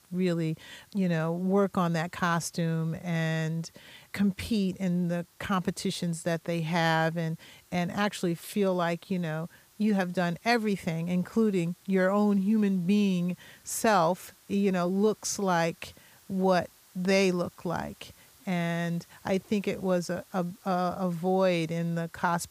really you know work on that costume and compete in the competitions that they have and and actually feel like you know you have done everything including your own human being self you know looks like what they look like and i think it was a a, a void in the